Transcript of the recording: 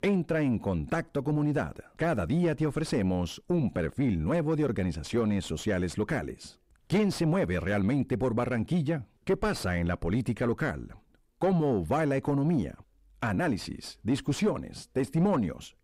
Entra en contacto comunidad. Cada día te ofrecemos un perfil nuevo de organizaciones sociales locales. ¿Quién se mueve realmente por Barranquilla? ¿Qué pasa en la política local? ¿Cómo va la economía? Análisis, discusiones, testimonios,